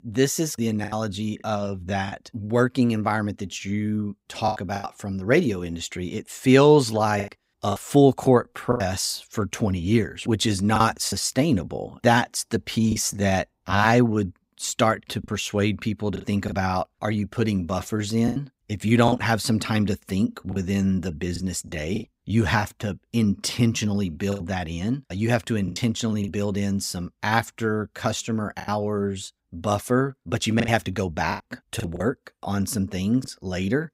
This is the analogy of that working environment that you talk about from the radio industry. It feels like a full court press for 20 years, which is not sustainable. That's the piece that I would start to persuade people to think about. Are you putting buffers in if you don't have some time to think within the business day? You have to intentionally build that in. You have to intentionally build in some after customer hours buffer, but you may have to go back to work on some things later.